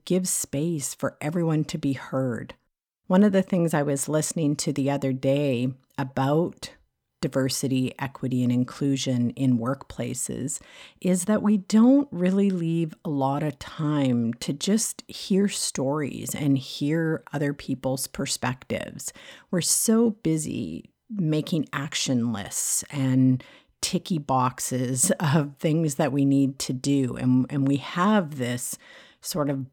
give space for everyone to be heard. One of the things I was listening to the other day about diversity, equity, and inclusion in workplaces is that we don't really leave a lot of time to just hear stories and hear other people's perspectives. We're so busy making action lists and Ticky boxes of things that we need to do. And, and we have this sort of